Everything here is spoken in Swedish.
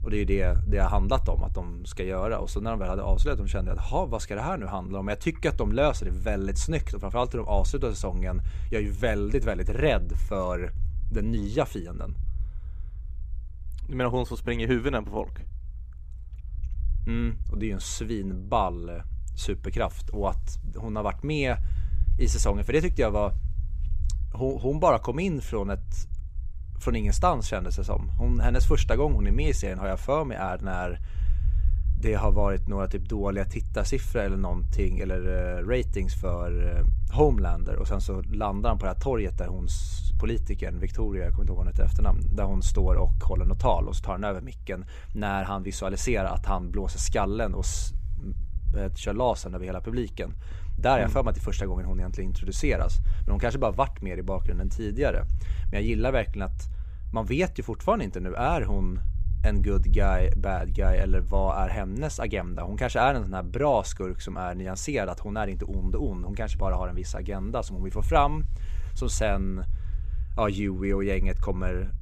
Och det är ju det, det har handlat om att de ska göra. Och så när de väl hade avslöjat dem kände jag att, jaha, vad ska det här nu handla om? Jag tycker att de löser det väldigt snyggt och framförallt i de avslutar säsongen. Jag är ju väldigt, väldigt rädd för den nya fienden. Du menar hon som springer i huvuden på folk? Mm, och det är ju en svinball superkraft och att hon har varit med i säsongen, för det tyckte jag var, hon bara kom in från ett, från ingenstans kändes det som. Hon... Hennes första gång hon är med i serien har jag för mig är när det har varit några typ dåliga tittarsiffror eller någonting eller uh, ratings för uh, Homelander och sen så landar han på det här torget där hon, politikern Victoria, jag kommer inte ihåg hennes efternamn, där hon står och håller något tal och så tar han över micken när han visualiserar att han blåser skallen och s- kör lasen över hela publiken. Där är jag till mm. att det är första gången hon egentligen introduceras. Men hon kanske bara varit mer i bakgrunden än tidigare. Men jag gillar verkligen att man vet ju fortfarande inte nu, är hon en good guy, bad guy eller vad är hennes agenda? Hon kanske är en sån här bra skurk som är nyanserad att hon är inte ond och ond. Hon kanske bara har en viss agenda som hon vill få fram. Som sen. Ja, Yui och gänget kommer